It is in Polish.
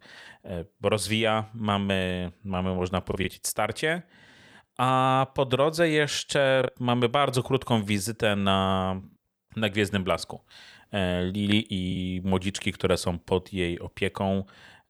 rozwija. Mamy, mamy można powiedzieć starcie. A po drodze, jeszcze mamy bardzo krótką wizytę na. Na Gwiezdnym Blasku. Lili i młodziczki, które są pod jej opieką,